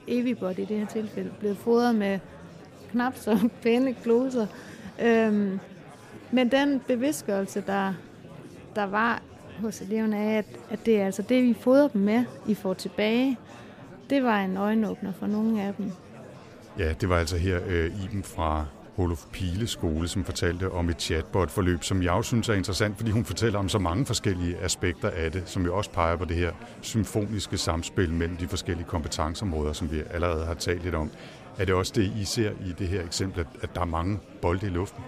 Evibot i det her tilfælde blevet fodret med knap så pæne gloser. Øhm, men den bevidstgørelse, der, der, var hos eleverne af, at, at, det er altså det, vi fodrer dem med, I får tilbage, det var en øjenåbner for nogle af dem. Ja, det var altså her i øh, Iben fra Holof Pile skole, som fortalte om et chatbot-forløb, som jeg synes er interessant, fordi hun fortæller om så mange forskellige aspekter af det, som jo også peger på det her symfoniske samspil mellem de forskellige kompetenceområder, som vi allerede har talt lidt om. Er det også det, I ser i det her eksempel, at der er mange bolde i luften?